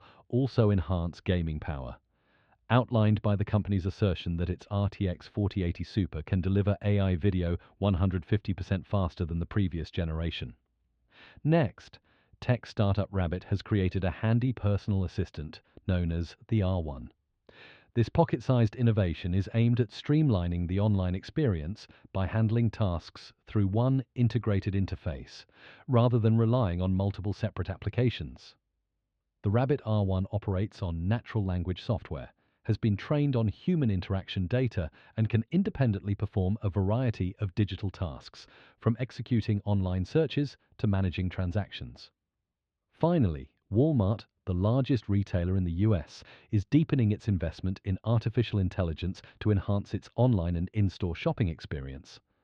also enhance gaming power, outlined by the company's assertion that its RTX 4080 Super can deliver AI video 150% faster than the previous generation. Next, tech startup Rabbit has created a handy personal assistant known as the R1. This pocket sized innovation is aimed at streamlining the online experience by handling tasks through one integrated interface, rather than relying on multiple separate applications. The Rabbit R1 operates on natural language software, has been trained on human interaction data, and can independently perform a variety of digital tasks, from executing online searches to managing transactions. Finally, Walmart, the largest retailer in the US, is deepening its investment in artificial intelligence to enhance its online and in store shopping experience.